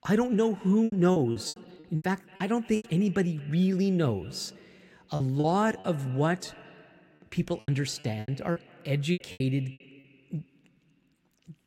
I don't know who knows. In fact, I don't think anybody really knows. A lot of what people understand are educated.